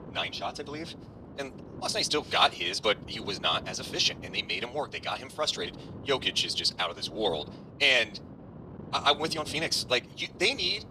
nine shots, I believe. And last night, he still got his, but he was not as efficient. And they made him work. They got him frustrated. Jokic is just out of this world and I, i'm with you on phoenix like you they need